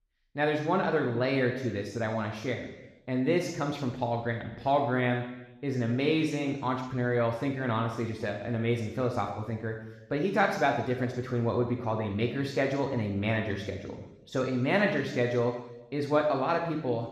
Now, there's one other layer to this that I want to share. And this comes from Paul Graham. Paul Graham is an amazing entrepreneurial thinker and honestly just a, an amazing philosophical thinker. But he talks about the difference between what would be called a maker schedule and a manager schedule. So, a manager schedule is what a lot of people